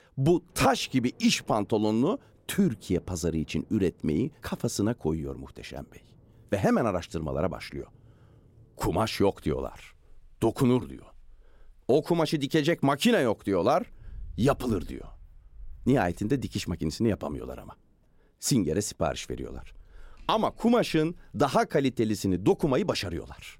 bu taş gibi iş pantolonunu Türkiye pazarı için üretmeyi kafasına koyuyor Muhteşem Bey. Ve hemen araştırmalara başlıyor. Kumaş yok diyorlar. Dokunur diyor. O kumaşı dikecek makine yok diyorlar. Yapılır diyor. Nihayetinde dikiş makinesini yapamıyorlar ama. Singer'e sipariş veriyorlar. Ama kumaşın daha kalitelisini dokumayı başarıyorlar.